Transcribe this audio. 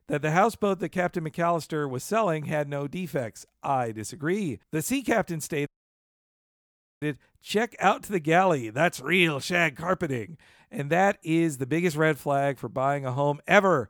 that the houseboat that Captain McAllister was selling had no defects i disagree the sea captain stated check out to the galley that's real shag carpeting and that is the biggest red flag for buying a home ever